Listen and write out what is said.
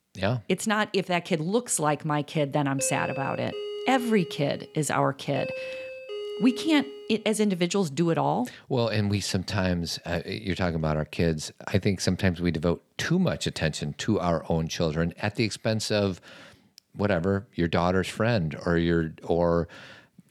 yeah it's not if that kid looks like my kid then i'm sad about it every kid is our kid we can't it, as individuals do it all well and we sometimes uh, you're talking about our kids i think sometimes we devote too much attention to our own children at the expense of whatever your daughter's friend or your or